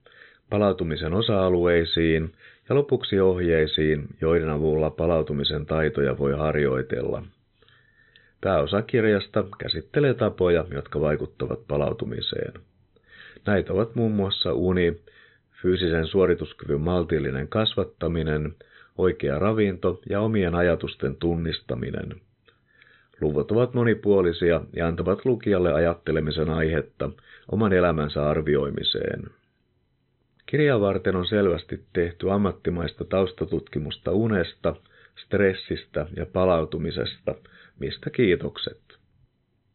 palautumisen osa-alueisiin ja lopuksi ohjeisiin, joiden avulla palautumisen taitoja voi harjoitella. Pääosa kirjasta käsittelee tapoja, jotka vaikuttavat palautumiseen. Näitä ovat muun muassa uni, fyysisen suorituskyvyn maltillinen kasvattaminen, oikea ravinto ja omien ajatusten tunnistaminen. Luvut ovat monipuolisia ja antavat lukijalle ajattelemisen aihetta oman elämänsä arvioimiseen. Kirjaa varten on selvästi tehty ammattimaista taustatutkimusta unesta, stressistä ja palautumisesta, mistä kiitokset.